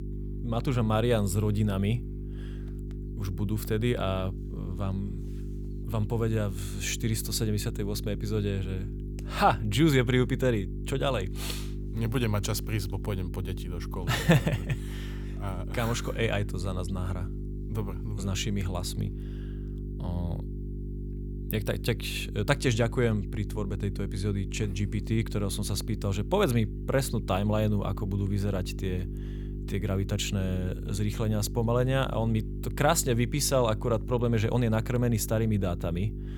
a Matúža Marian s rodinami, už budú vtedy a vám, vám povedia v 478. epizóde, že ha, Juice je pri Jupiteri, čo ďalej? Nebudem mať čas prísť, bo pôjdem po deti do školy. a... Kámoško, AI to za nás nahrá. Dobre. Dobro. S našimi hlasmi. O... Taktiež tak, tak, tak ďakujem pri tvorbe tejto epizódy chat GPT, ktorého som sa spýtal, že povedz mi presnú timelineu, ako budú vyzerať tie tie gravitačné zrýchlenia a spomalenia a on mi to krásne vypísal, akurát problém je, že on je nakrmený starými dátami